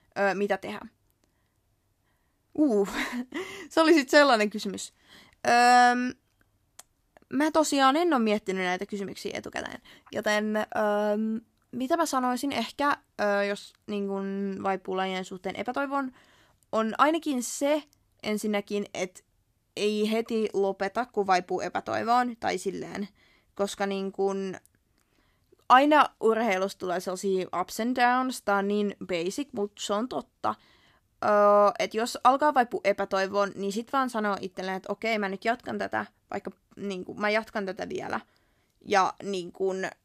öö, mitä tehdä? Uuh, se oli sitten sellainen kysymys. Öö, mä tosiaan en ole miettinyt näitä kysymyksiä etukäteen. Joten öö, mitä mä sanoisin ehkä, öö, jos niin kun, vaipuu lajien suhteen epätoivoon, on ainakin se, ensinnäkin, että ei heti lopeta, kun vaipuu epätoivoon, tai silleen, koska niin kun, aina urheilusta tulee sellaisia ups and downs, tai niin basic, mutta se on totta. Ö, et jos alkaa vaipua epätoivoon, niin sitten vaan sano itselleen, että okei, okay, mä nyt jatkan tätä, vaikka niin kun, mä jatkan tätä vielä. Ja niin kun,